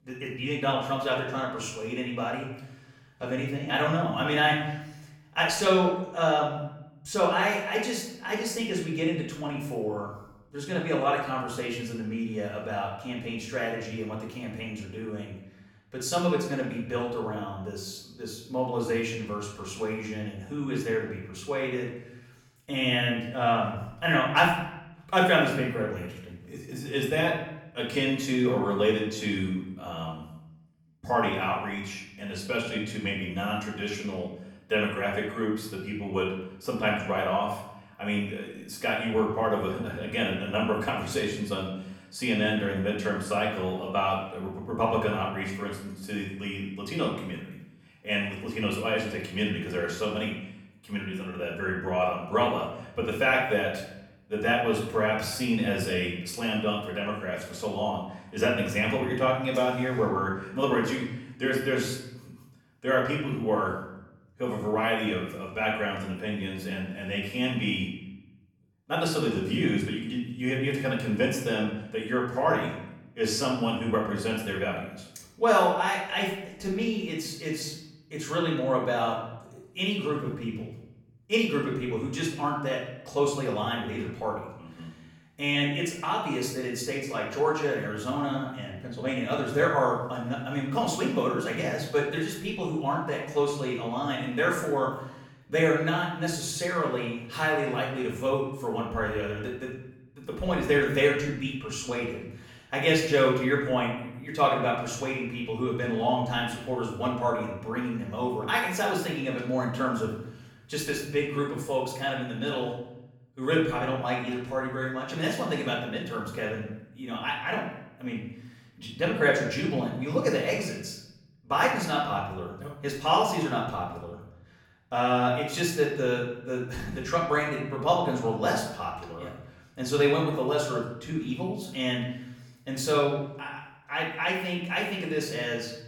do you think Donald Trump's out there trying to persuade anybody? of anything i don't know i mean i I so um so i i just i just think as we get into 24 there's going to be a lot of conversations in the media about campaign strategy and what the campaigns are doing but some of it's going to be built around this this mobilization versus persuasion and who is there to be persuaded and um i don't know i've i found this to be incredibly interesting is, is, is that akin to or related to um Party outreach and especially to maybe non traditional demographic groups that people would sometimes write off. I mean, Scott, you were part of, a, again, a number of conversations on CNN during the midterm cycle about Republican outreach, for instance, to the Latino community. And Latinos, I shouldn't say community because there are so many communities under that very broad umbrella. But the fact that that that was perhaps seen as a slam dunk for Democrats for so long. Is that an example of what you're talking about here? Where we're, in other words, you there's there's there are people who are who have a variety of of backgrounds and opinions, and and they can be not necessarily the views, but you you, you, have, you have to kind of convince them that your party is someone who represents their values. Well, I I to me it's it's it's really more about any group of people, any group of people who just aren't that. Closely aligned with either party. Mm-hmm. And it's obvious that in states like Georgia and Arizona and Pennsylvania and others, there are, an, I mean, we call them swing voters, I mm-hmm. guess, but they're just people who aren't that closely aligned. And therefore, they are not necessarily highly likely to vote for one party or the other. The, the, the point is, they're there to be persuaded. I guess, Joe, to your point, you're talking about persuading people who have been longtime supporters of one party and bringing them over. I guess I was thinking of it more in terms of just this big group of folks kind of in the middle. We really probably don't like either party very much. I mean, that's one thing about the midterms, Kevin. You know, I, I don't. I mean, G- Democrats are jubilant. If you look at the exits, Biden is not popular. Nope. His policies are not popular. Uh, it's just that the, the the Trump branded Republicans were less popular, yeah. and so they went with the lesser of two evils. And and so I, I I think I think of this as